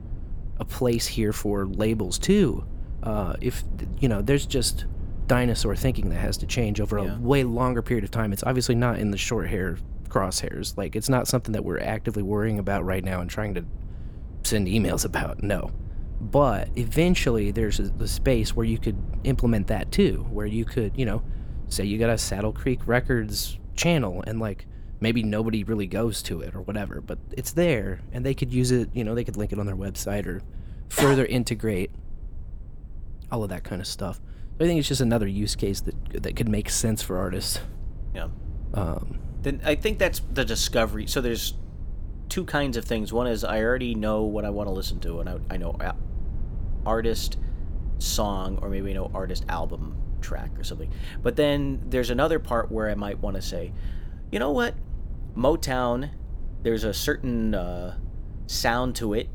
a place here for labels too. Uh, if, you know, there's just dinosaur thinking that has to change over yeah. a way longer period of time. It's obviously not in the short hair crosshairs. Like, it's not something that we're actively worrying about right now and trying to send emails about. No. But eventually, there's a, a space where you could implement that too, where you could, you know, say you got a Saddle Creek Records channel and like, Maybe nobody really goes to it or whatever, but it's there and they could use it. You know, they could link it on their website or further integrate all of that kind of stuff. So I think it's just another use case that, that could make sense for artists. Yeah. Um, then I think that's the discovery. So there's two kinds of things. One is I already know what I want to listen to and I, I know artist song or maybe I know artist album track or something. But then there's another part where I might want to say, you know what? Motown, there's a certain, uh, sound to it.